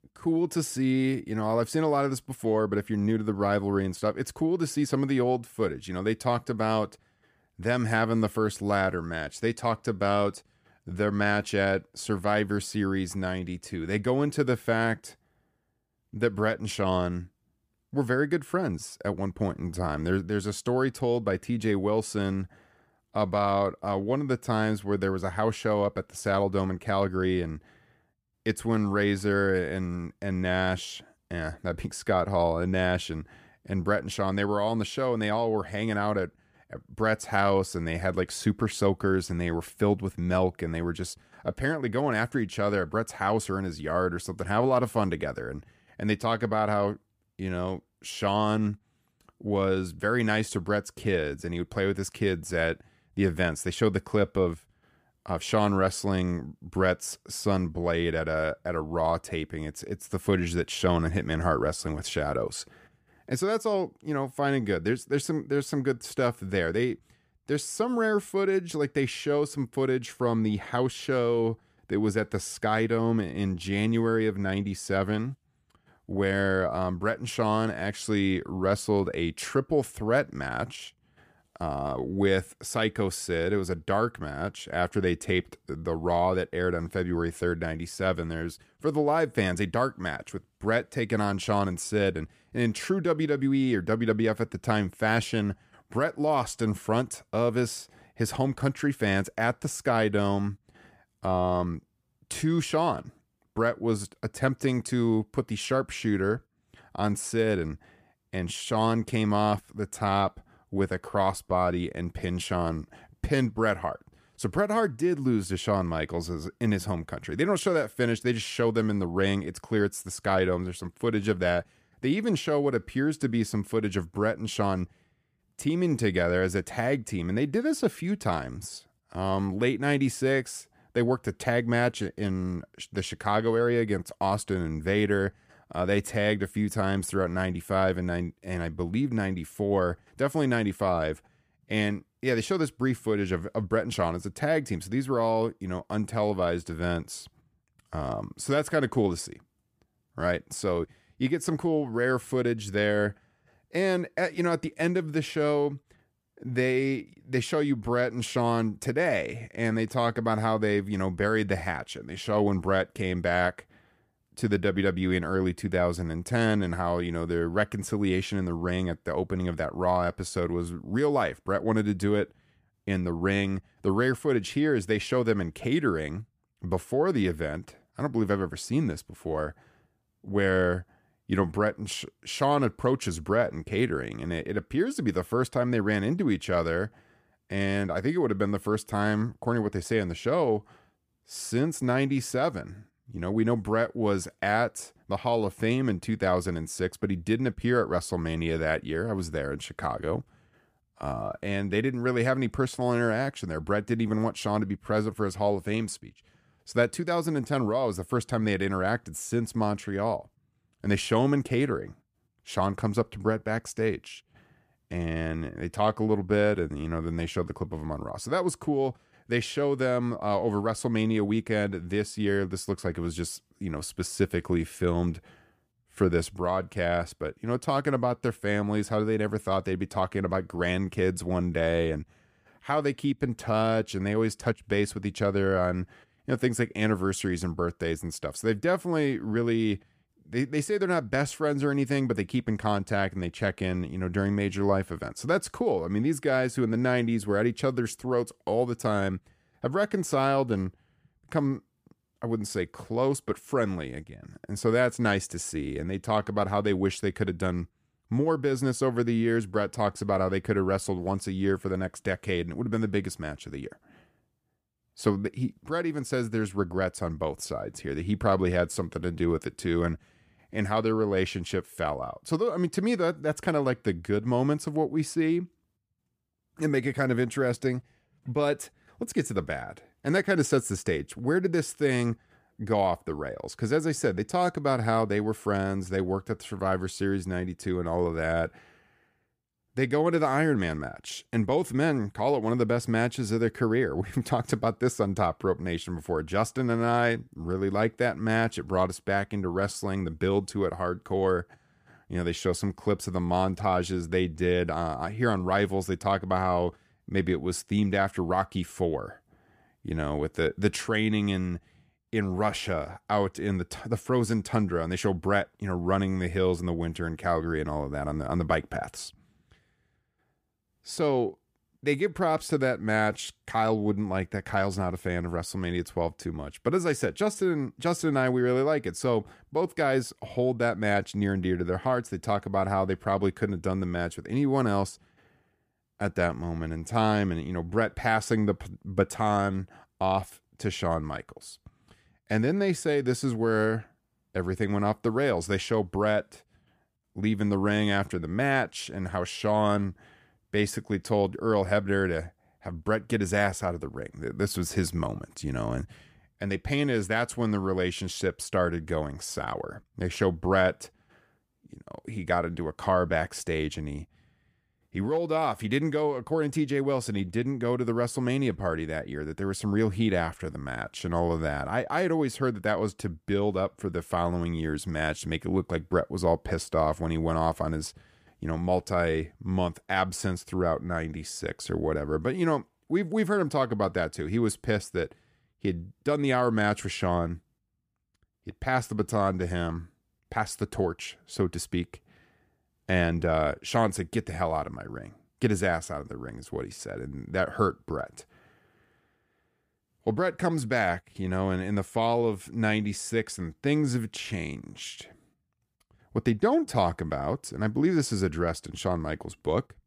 cool to see, you know, I've seen a lot of this before, but if you're new to the rivalry and stuff, it's cool to see some of the old footage. You know, they talked about them having the first ladder match, they talked about their match at Survivor Series 92, they go into the fact that Bret and Sean we're very good friends at one point in time. There, there's a story told by TJ Wilson about uh, one of the times where there was a house show up at the Saddle Dome in Calgary and it's when Razor and and Nash, eh, that being Scott Hall and Nash and, and Brett and Sean, they were all on the show and they all were hanging out at, at Brett's house and they had like super soakers and they were filled with milk and they were just apparently going after each other at Brett's house or in his yard or something, have a lot of fun together. And, and they talk about how, you know, Sean was very nice to Brett's kids and he would play with his kids at the events. They showed the clip of of Sean wrestling Brett's son Blade at a at a raw taping. It's it's the footage that's shown in Hitman Heart Wrestling with Shadows. And so that's all, you know, fine and good. There's there's some there's some good stuff there. They there's some rare footage, like they show some footage from the house show that was at the Skydome in January of ninety-seven. Where um, Brett and Shawn actually wrestled a triple threat match uh, with Psycho Sid. It was a dark match after they taped the Raw that aired on February third, ninety seven. There's for the live fans a dark match with Brett taking on Shawn and Sid. And, and in true WWE or WWF at the time fashion, Brett lost in front of his, his home country fans at the Sky Dome um, to Sean. Brett was attempting to put the sharpshooter on Sid, and and Sean came off the top with a crossbody and pinned Sean, pinned Bret Hart. So Bret Hart did lose to Shawn Michaels as, in his home country. They don't show that finish. They just show them in the ring. It's clear it's the Sky skydome. There's some footage of that. They even show what appears to be some footage of Brett and Sean teaming together as a tag team. And they did this a few times. Um, late '96. They worked a tag match in the Chicago area against Austin and Vader. Uh, they tagged a few times throughout '95 and nine, and I believe '94, definitely '95, and yeah, they show this brief footage of, of Brett and Shawn as a tag team. So these were all you know untelevised events. Um, so that's kind of cool to see, right? So you get some cool rare footage there, and at, you know at the end of the show. They they show you Brett and Sean today, and they talk about how they've, you know, buried the hatchet. And they show when Brett came back to the WWE in early 2010 and how, you know, their reconciliation in the ring at the opening of that raw episode was real life. Brett wanted to do it in the ring. The rare footage here is they show them in catering before the event. I don't believe I've ever seen this before, where you know, Brett and Sean Sh- approaches Brett and catering, and it, it appears to be the first time they ran into each other. And I think it would have been the first time, according to what they say on the show, since 97. You know, we know Brett was at the Hall of Fame in 2006, but he didn't appear at WrestleMania that year. I was there in Chicago uh, and they didn't really have any personal interaction there. Brett didn't even want Sean to be present for his Hall of Fame speech. So that 2010 Raw was the first time they had interacted since Montreal. And they show them in catering. Sean comes up to Brett backstage, and they talk a little bit. And you know, then they show the clip of him on Raw. So that was cool. They show them uh, over WrestleMania weekend this year. This looks like it was just you know specifically filmed for this broadcast. But you know, talking about their families, how they never thought they'd be talking about grandkids one day, and how they keep in touch, and they always touch base with each other on you know things like anniversaries and birthdays and stuff. So they've definitely really. They, they say they're not best friends or anything but they keep in contact and they check in you know during major life events. So that's cool. I mean these guys who in the 90s were at each other's throats all the time have reconciled and come I wouldn't say close but friendly again. And so that's nice to see. And they talk about how they wish they could have done more business over the years. Brett talks about how they could have wrestled once a year for the next decade and it would have been the biggest match of the year. So he Brett even says there's regrets on both sides here that he probably had something to do with it too and and how their relationship fell out. So I mean to me that that's kind of like the good moments of what we see and make it kind of interesting, but let's get to the bad. And that kind of sets the stage. Where did this thing go off the rails? Cuz as I said, they talk about how they were friends, they worked at the Survivor series 92 and all of that they go into the iron man match and both men call it one of the best matches of their career. We've talked about this on Top Rope Nation before. Justin and I really liked that match. It brought us back into wrestling, the build to it hardcore. You know, they show some clips of the montages they did I uh, here on Rivals. They talk about how maybe it was themed after Rocky 4. You know, with the, the training in in Russia out in the, t- the frozen tundra. And they show Brett, you know, running the hills in the winter in Calgary and all of that on the on the bike paths. So they give props to that match. Kyle wouldn't like that. Kyle's not a fan of WrestleMania 12 too much. But as I said, Justin Justin and I we really like it. So both guys hold that match near and dear to their hearts. They talk about how they probably couldn't have done the match with anyone else at that moment in time and you know Brett passing the p- baton off to Shawn Michaels. And then they say this is where everything went off the rails. They show Brett leaving the ring after the match and how Shawn Basically, told Earl Hebner to have Brett get his ass out of the ring. This was his moment, you know, and, and they painted as that's when the relationship started going sour. They show Brett, you know, he got into a car backstage and he he rolled off. He didn't go, according to TJ Wilson, he didn't go to the WrestleMania party that year, that there was some real heat after the match and all of that. I, I had always heard that that was to build up for the following year's match to make it look like Brett was all pissed off when he went off on his you know multi month absence throughout 96 or whatever but you know we we've, we've heard him talk about that too he was pissed that he'd done the hour match with Sean he'd passed the baton to him passed the torch so to speak and uh Sean said get the hell out of my ring get his ass out of the ring is what he said and that hurt brett well brett comes back you know and in, in the fall of 96 and things have changed what they don't talk about, and i believe this is addressed in Shawn michael's book,